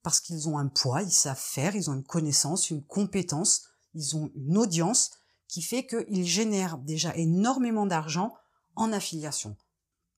parce qu'ils ont un poids, ils savent faire, ils ont une connaissance, une compétence, ils ont une audience qui fait qu'il génère déjà énormément d'argent en affiliation.